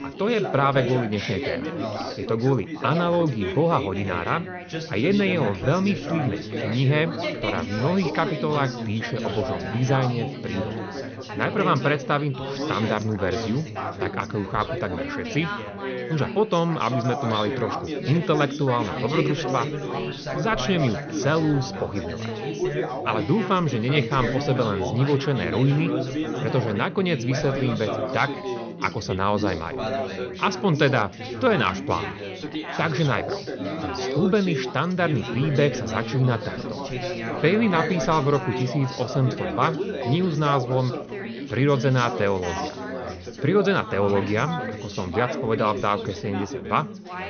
A to je práve kvôli dnešnej téme. Je to kvôli analógii Boha hodinára a jednej jeho veľmi vplyvnej knihe, ktorá v mnohých kapitolách píše o Božom dizajne v prírode. Najprv vám predstavím tú štandardnú verziu, tak ako ju chápu takmer všetci, No a potom, aby sme tu mali trošku intelektuálneho dobrodružstva, začnem ju celú spochybňovať. Ale dúfam, že nenechám po sebe len znivočené ruiny, pretože nakoniec vysvetlím veci tak, ako sa naozaj majú. Aspoň teda, to je náš plán. Takže najprv, ten slúbený štandardný príbeh sa začína takto. Paley napísal v roku 1802 knihu s názvom Prirodzená teológia, Prirodzená teológia, ako som viac povedal v dávke 72,